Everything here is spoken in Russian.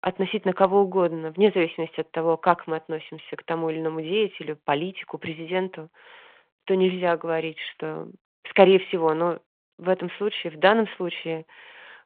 относительно кого угодно, вне зависимости от того, как мы относимся к тому или иному деятелю, политику, президенту, то нельзя говорить, что скорее всего, но ну, в этом случае, в данном случае